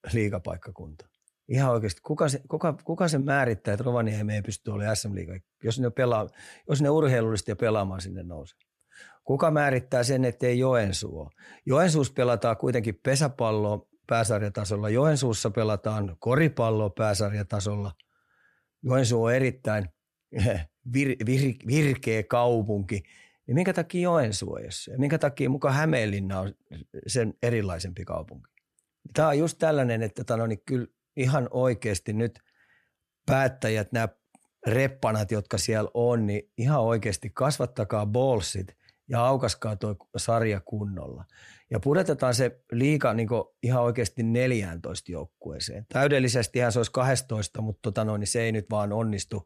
liigapaikkakunta? Ihan oikeasti. Kuka se, kuka, kuka se määrittää, että Rovaniemi ei pysty olemaan sm liiga jos, ne, ne urheilullisesti ja pelaamaan sinne nousee? Kuka määrittää sen, että ei Joensuo? Joensuus pelataan kuitenkin pesäpallo pääsarjatasolla. Joensuussa pelataan koripallo pääsarjatasolla. joensuo on erittäin Vir, vir, virkeä kaupunki, ja minkä takia joen suojassa, ja minkä takia muka Hämeenlinna on sen erilaisempi kaupunki. Tämä on just tällainen, että tää on niin kyllä ihan oikeasti nyt päättäjät, nämä reppanat, jotka siellä on, niin ihan oikeasti kasvattakaa bolsit ja aukaskaa tuo sarja kunnolla. Ja pudotetaan se liika niin ihan oikeasti 14 joukkueeseen. Täydellisesti se olisi 12, mutta tota noin, se ei nyt vaan onnistu.